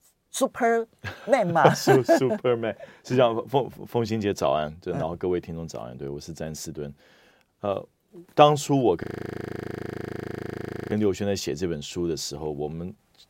Super man，Super man，是这样。风风行姐早安，对，然后各位听众早安，对我是詹斯敦。呃，当初我跟刘轩在写这本书的时候，我们